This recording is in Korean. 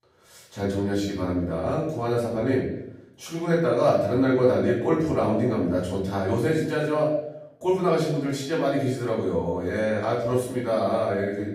잘 정리하시기 바랍니다. 구하나사팔님. 출근했다가 다른 날과 달리 골프 라운딩 갑니다. 좋다. 요새 진짜 저, 골프 나가신 분들 진짜 많이 계시더라고요. 예, 아, 부럽습니다. 예, 이렇게.